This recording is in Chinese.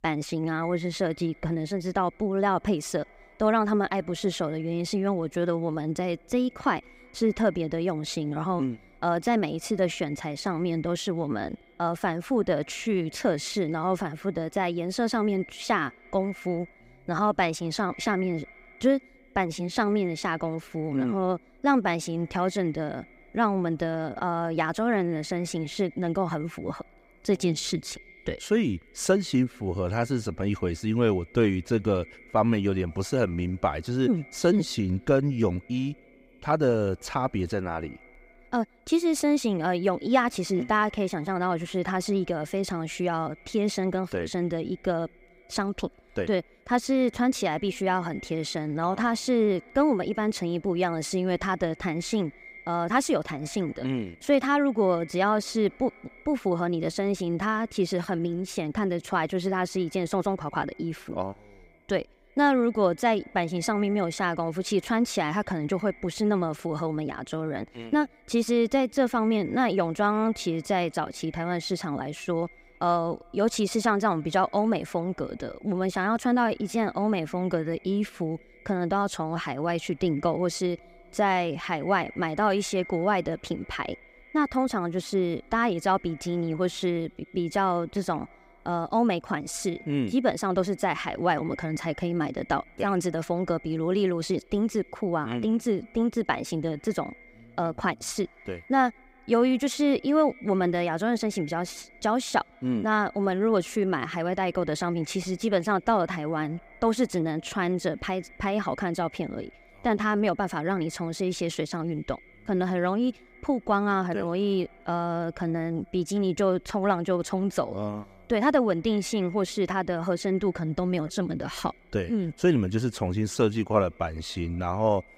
版型啊，或是设计，可能甚至到布料配色，都让他们爱不释手的原因，是因为我觉得我们在这一块是特别的用心，然后、嗯、呃，在每一次的选材上面都是我们呃反复的去测试，然后反复的在颜色上面下功夫，然后版型上下面就是。版型上面的下功夫，然后让版型调整的、嗯、让我们的呃亚洲人的身形是能够很符合的这件事情。对，所以身形符合它是怎么一回事？因为我对于这个方面有点不是很明白，就是身形跟泳衣它的差别在哪里？嗯、呃，其实身形呃泳衣啊，其实大家可以想象到，就是它是一个非常需要贴身跟合身的一个。商品对它是穿起来必须要很贴身，然后它是跟我们一般成衣不一样的是，因为它的弹性，呃，它是有弹性的，嗯，所以它如果只要是不不符合你的身形，它其实很明显看得出来，就是它是一件松松垮垮的衣服。哦，对，那如果在版型上面没有下功夫，其实穿起来它可能就会不是那么符合我们亚洲人、嗯。那其实在这方面，那泳装其实在早期台湾市场来说。呃，尤其是像这种比较欧美风格的，我们想要穿到一件欧美风格的衣服，可能都要从海外去订购，或是在海外买到一些国外的品牌。那通常就是大家也知道，比基尼或是比较这种呃欧美款式，嗯，基本上都是在海外我们可能才可以买得到这样子的风格。比如例如是钉子裤啊，钉子钉子版型的这种呃款式、嗯，对，那。由于就是因为我们的亚洲人身形比较娇小，嗯，那我们如果去买海外代购的商品，其实基本上到了台湾都是只能穿着拍拍好看的照片而已。但它没有办法让你从事一些水上运动，可能很容易曝光啊，很容易、嗯、呃，可能比基尼就冲浪就冲走了。嗯、对它的稳定性或是它的合身度，可能都没有这么的好。对，嗯，所以你们就是重新设计过的版型，然后